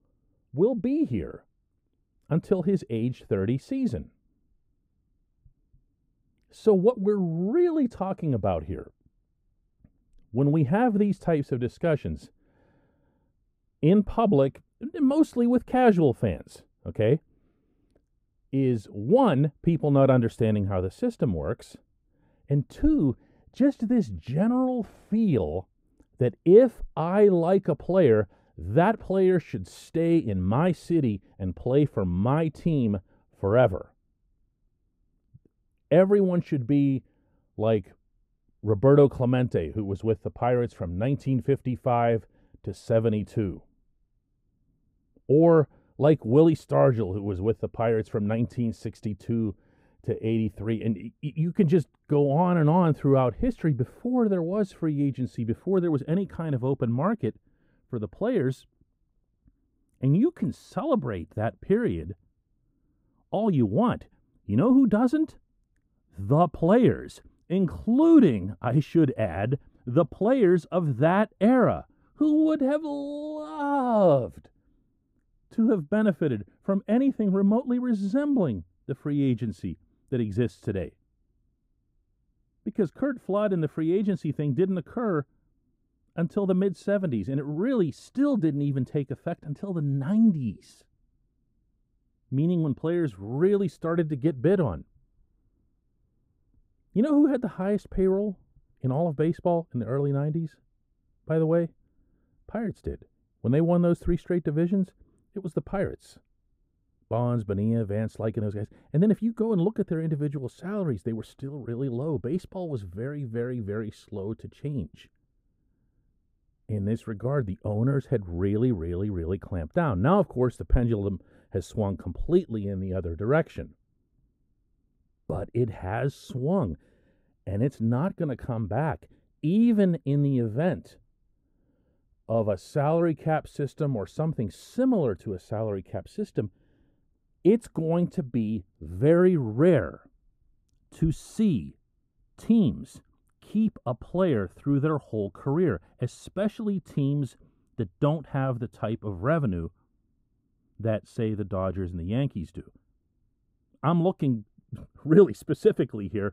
will be here until his age 30 season. So, what we're really talking about here, when we have these types of discussions in public, Mostly with casual fans, okay? Is one, people not understanding how the system works. And two, just this general feel that if I like a player, that player should stay in my city and play for my team forever. Everyone should be like Roberto Clemente, who was with the Pirates from 1955 to 72. Or, like Willie Stargill, who was with the Pirates from 1962 to 83. And you can just go on and on throughout history before there was free agency, before there was any kind of open market for the players. And you can celebrate that period all you want. You know who doesn't? The players, including, I should add, the players of that era who would have loved. To have benefited from anything remotely resembling the free agency that exists today. Because Kurt Flood and the free agency thing didn't occur until the mid 70s, and it really still didn't even take effect until the 90s. Meaning, when players really started to get bid on. You know who had the highest payroll in all of baseball in the early 90s? By the way, Pirates did. When they won those three straight divisions, it was the pirates, Bonds, Bonilla, Vance, like, and those guys. And then, if you go and look at their individual salaries, they were still really low. Baseball was very, very, very slow to change. In this regard, the owners had really, really, really clamped down. Now, of course, the pendulum has swung completely in the other direction. But it has swung, and it's not going to come back, even in the event. Of a salary cap system or something similar to a salary cap system, it's going to be very rare to see teams keep a player through their whole career, especially teams that don't have the type of revenue that, say, the Dodgers and the Yankees do. I'm looking really specifically here